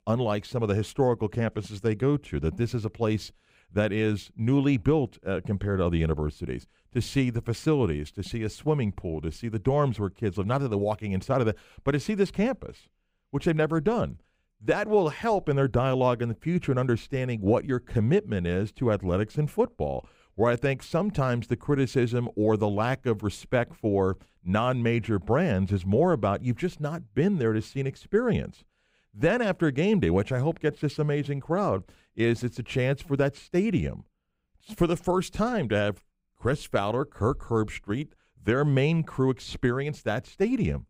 unlike some of the historical campuses they go to, that this is a place. That is newly built uh, compared to other universities. To see the facilities, to see a swimming pool, to see the dorms where kids live—not that they walking inside of it—but to see this campus, which they've never done. That will help in their dialogue in the future and understanding what your commitment is to athletics and football. Where I think sometimes the criticism or the lack of respect for non-major brands is more about you've just not been there to see an experience then after game day which i hope gets this amazing crowd is it's a chance for that stadium for the first time to have chris fowler kirk herbstreet their main crew experience that stadium